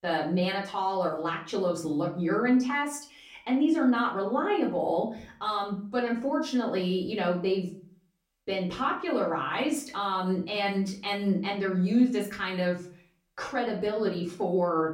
the mannitol or lactulose l- urine test and these are not reliable um, but unfortunately you know they've been popularized um, and and and they're used as kind of credibility for